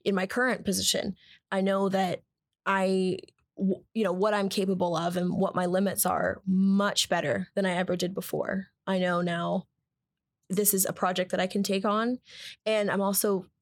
in my current position, I know that I you know what i'm capable of and what my limits are much better than i ever did before i know now this is a project that i can take on and i'm also